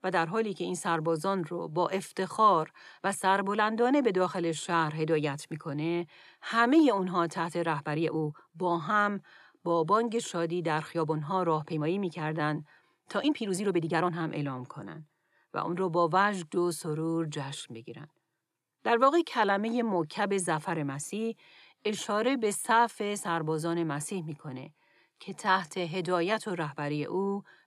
و در حالی که این سربازان رو با افتخار و سربلندانه به داخل شهر هدایت میکنه همه اونها تحت رهبری او با هم با بانگ شادی در خیابانها راهپیمایی میکردند تا این پیروزی رو به دیگران هم اعلام کنند و اون رو با وجد و سرور جشن بگیرند. در واقع کلمه موکب زفر مسیح اشاره به صف سربازان مسیح میکنه که تحت هدایت و رهبری او